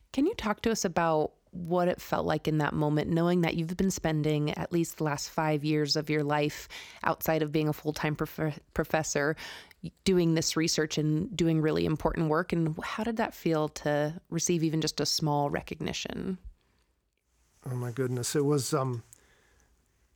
Can you talk to us about what it felt like in that moment, knowing that you've been spending at least the last five years of your life outside of being a full time prof- professor doing this research and doing really important work? And how did that feel to receive even just a small recognition? Oh, my goodness. It was. Um